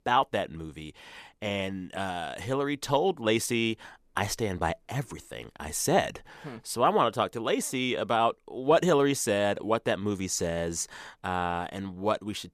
that movie and uh, hillary told lacey I stand by everything I said. Hmm. So I want to talk to Lacey about what Hillary said, what that movie says, uh, and what we